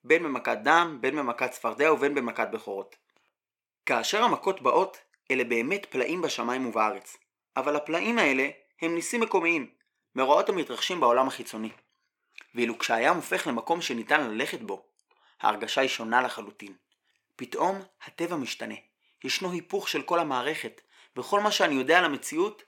בין במכת דם, בין במכת צפרדע ובין במכת בכורות. כאשר המכות באות, אלה באמת פלאים בשמיים ובארץ. אבל הפלאים האלה, הם ניסים מקומיים, מאורעות המתרחשים בעולם החיצוני. ואילו כשהים הופך למקום שניתן ללכת בו, ההרגשה היא שונה לחלוטין. פתאום, הטבע משתנה. ישנו היפוך של כל המערכת, וכל מה שאני יודע על המציאות